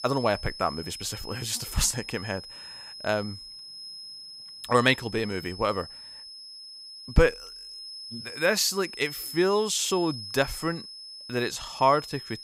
I don't know why I picked that movie specifically. It was just the first thing that came head, um, or a Michael Bay movie, whatever. But this like it feels so different. That it's hard to